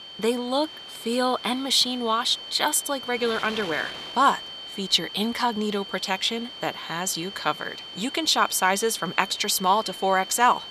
They look, feel, and machine wash just like regular underwear. But feature incognito protection that has you covered. You can shop sizes from extra small to 4XL.